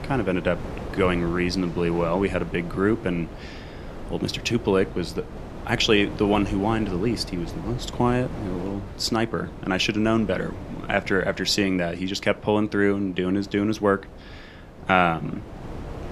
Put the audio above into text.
kind of ended up going reasonably well we had a big group and old Mr. Tupelik was the, actually the one who whined the least he was the most quiet he was a little sniper and I should have known better after after seeing that he just kept pulling through and doing his doing his work um,